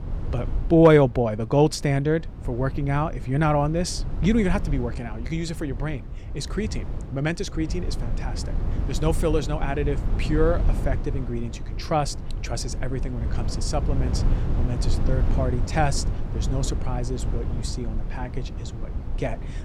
But boy, oh boy, the gold standard for working out, if you're not on this, you don't even have to be working out you can use it for your brain it's creatine momentous creatine is fantastic there's no fillers no additive pure effective ingredients you can trust it trust is everything when it comes to supplements momentous third party test there's no surprises what you see on the package is what you get